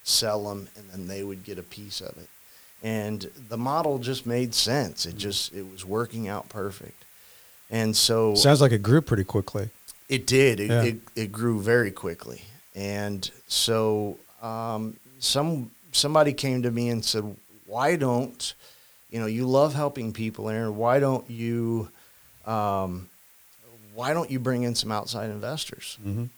sell them, and then they would get a piece of it. And the model just made sense. It just it was working out perfect, and so sounds like it grew pretty quickly. It did. It, yeah. it, it grew very quickly, and so um, some somebody came to me and said, "Why don't, you know, you love helping people, Aaron? Why don't you, um, why don't you bring in some outside investors? Mm-hmm.